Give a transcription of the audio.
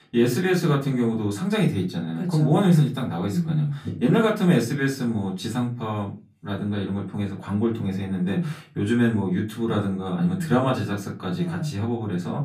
SBS 같은 경우도 상장이 돼 있잖아요. 그럼 그렇죠. 뭐하는 회사인지딱 나와 있을 음. 거 아니에요. 옛날 같으면 SBS 뭐 지상파라든가 이런 걸 통해서 광고를 통해서 했는데 음. 요즘엔 뭐 유튜브라든가 아니면 드라마 제작사까지 음. 같이 네. 협업을 해서